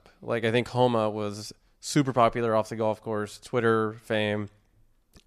Like I think Homa was super popular off the golf course, Twitter fame.